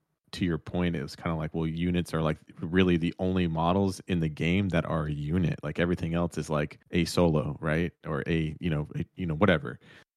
to your point, it was kind of like, well, units are like really the only models in the game that are a unit. Like everything else is like a solo, right? Or a you know a, you know whatever.